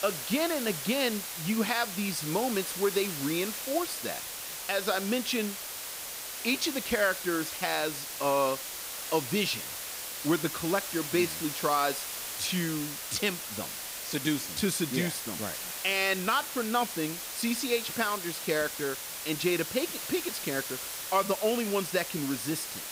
again and again, you have these moments where they reinforce that. As I mentioned, each of the characters has a, a vision where the collector basically yeah. tries to tempt them. Seduce them. To seduce yeah, them. Right. And not for nothing, CCH Pounder's character and Jada Pickett's character are the only ones that can resist him.